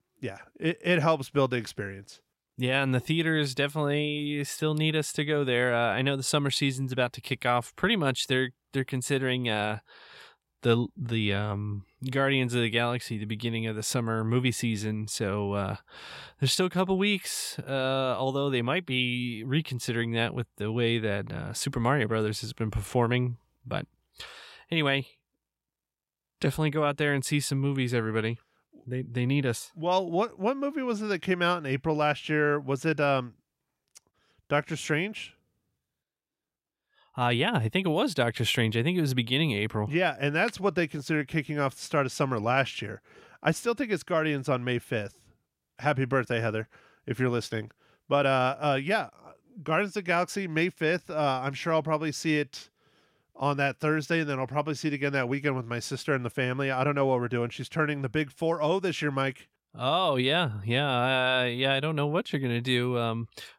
yeah, it, it helps build the experience. Yeah, and the theaters definitely still need us to go there. Uh, I know the summer season's about to kick off. Pretty much, they're they're considering. uh the the um Guardians of the Galaxy the beginning of the summer movie season so uh, there's still a couple weeks uh, although they might be reconsidering that with the way that uh, Super Mario Brothers has been performing but anyway definitely go out there and see some movies everybody they they need us well what what movie was it that came out in April last year was it um Doctor Strange uh yeah i think it was doctor strange i think it was the beginning of april yeah and that's what they considered kicking off the start of summer last year i still think it's guardians on may 5th happy birthday heather if you're listening but uh, uh yeah guardians of the galaxy may 5th uh, i'm sure i'll probably see it on that thursday and then i'll probably see it again that weekend with my sister and the family i don't know what we're doing she's turning the big 4-0 four- oh, this year mike Oh, yeah. Yeah. Uh, yeah. I don't know what you're going to do. Um,